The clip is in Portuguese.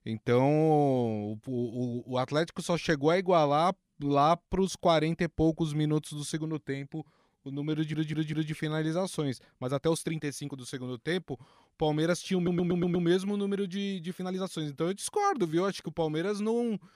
então o, o, o Atlético só chegou a igualar lá pros 40 e poucos minutos do segundo tempo o número de finalizações mas até os 35 do segundo tempo Palmeiras tinha o mesmo número de, de finalizações, então eu discordo, viu? Acho que o Palmeiras não